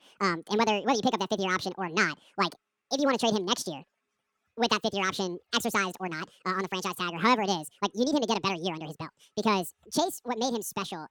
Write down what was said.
um, and whether whether you pick up that fifth year option or not like if you want to trade him next year with that fifth year option Exercised or not uh, on the franchise tag, or however it is, like you need him to get a better year under his belt because Chase, what made him special